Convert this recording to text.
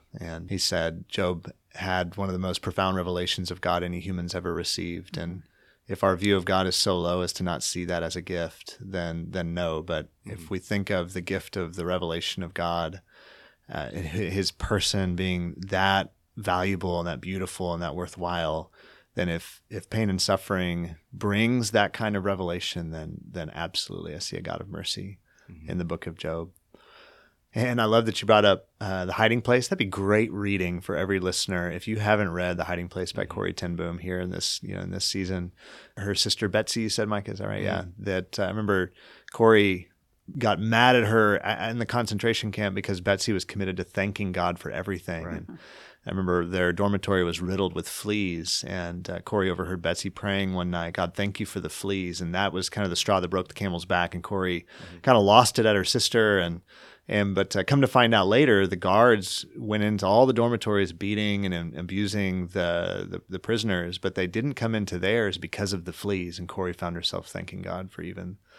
And he said, Job. Had one of the most profound revelations of God any humans ever received. And if our view of God is so low as to not see that as a gift, then then no. But mm-hmm. if we think of the gift of the revelation of God, uh, his person being that valuable and that beautiful and that worthwhile, then if, if pain and suffering brings that kind of revelation, then then absolutely I see a God of mercy mm-hmm. in the book of Job. And I love that you brought up uh, the hiding place. That'd be great reading for every listener. If you haven't read the hiding place by mm-hmm. Corey Ten Boom here in this, you know, in this season, her sister Betsy you said Mike, is that right? Mm-hmm. Yeah. That uh, I remember Corey got mad at her in the concentration camp because Betsy was committed to thanking God for everything. Right. And I remember their dormitory was riddled with fleas, and uh, Corey overheard Betsy praying one night, "God, thank you for the fleas." And that was kind of the straw that broke the camel's back, and Corey mm-hmm. kind of lost it at her sister and. And but uh, come to find out later, the guards went into all the dormitories, beating and, and abusing the, the the prisoners. But they didn't come into theirs because of the fleas. And Corey found herself thanking God for even